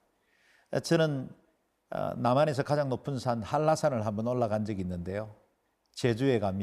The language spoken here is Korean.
저는 남한에서 가장 높은 산 한라산을 한번 올라간 적이 있는데요. 제주에